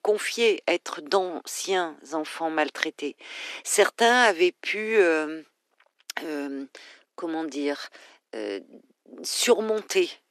confiaient être d'anciens enfants maltraités. Certains avaient pu... Euh, euh, comment dire euh, surmonter